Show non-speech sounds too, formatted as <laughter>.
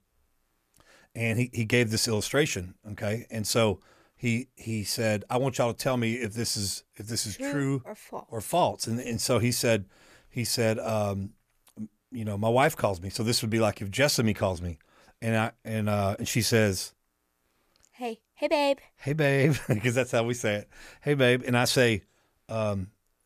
and he, he gave this illustration. Okay. And so he, he said, I want y'all to tell me if this is, if this is true, true or false. Or false. And, and so he said, he said, um, you know, my wife calls me. So this would be like, if Jessamy calls me and I, and, uh, and she says, Hey, Hey babe. Hey babe. <laughs> Cause that's how we say it. Hey babe. And I say, um,